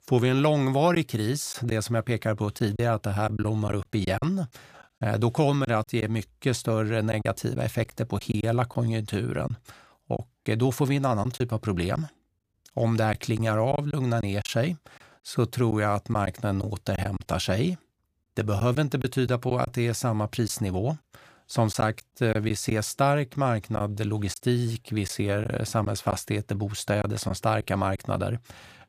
Får vi en långvarig kris, det som jag pekade på tidigare, att det här blommar upp igen. Då kommer det att ge mycket större negativa effekter på hela konjunkturen och då får vi en annan typ av problem. Om det här klingar av, lugnar ner sig, så tror jag att marknaden återhämtar sig. Det behöver inte betyda på att det är samma prisnivå. Som sagt, vi ser stark marknad logistik. Vi ser samhällsfastigheter, bostäder som starka marknader